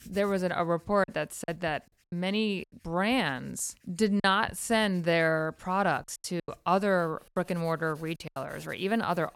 there was an, a report that said that Many brands did not send their products to other brick and mortar retailers or even other